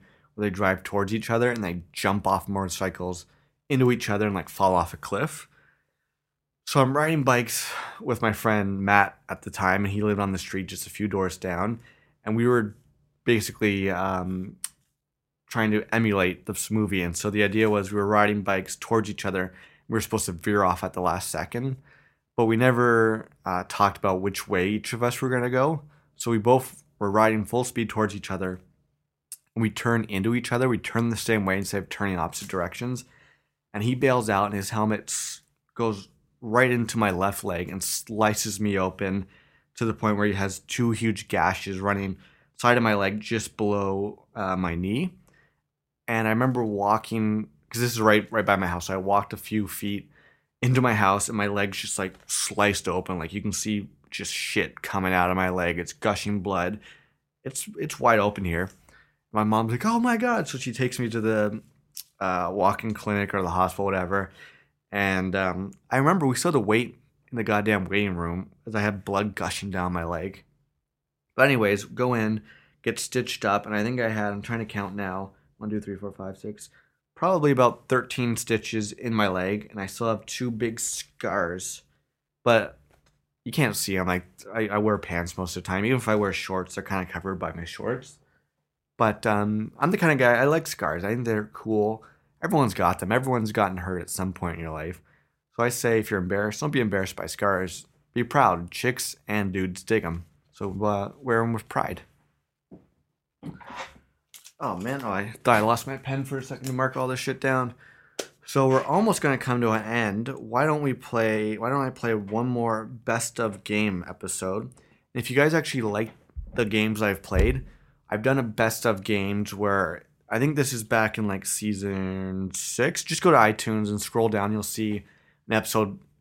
where they drive towards each other and they jump off motorcycles into each other and like fall off a cliff. So I'm riding bikes with my friend Matt at the time and he lived on the street just a few doors down. And we were basically um, trying to emulate this movie. And so the idea was we were riding bikes towards each other. We were supposed to veer off at the last second, but we never uh, talked about which way each of us were going to go. So we both were riding full speed towards each other. We turn into each other. We turn the same way instead of turning opposite directions. And he bails out, and his helmet goes right into my left leg and slices me open. To the point where he has two huge gashes running side of my leg, just below uh, my knee, and I remember walking because this is right right by my house. So I walked a few feet into my house, and my leg's just like sliced open. Like you can see, just shit coming out of my leg. It's gushing blood. It's it's wide open here. My mom's like, "Oh my god!" So she takes me to the uh, walking clinic or the hospital, whatever. And um, I remember we saw to weight in the goddamn waiting room as I have blood gushing down my leg. But anyways, go in, get stitched up, and I think I had I'm trying to count now. One, two, three, four, five, six, probably about thirteen stitches in my leg, and I still have two big scars. But you can't see them like I, I wear pants most of the time. Even if I wear shorts, they're kinda covered by my shorts. But um, I'm the kind of guy I like scars. I think they're cool. Everyone's got them, everyone's gotten hurt at some point in your life so i say if you're embarrassed don't be embarrassed by scars be proud chicks and dudes dig them so uh, wear them with pride oh man oh, I, thought I lost my pen for a second to mark all this shit down so we're almost going to come to an end why don't we play why don't i play one more best of game episode and if you guys actually like the games i've played i've done a best of games where i think this is back in like season six just go to itunes and scroll down you'll see an episode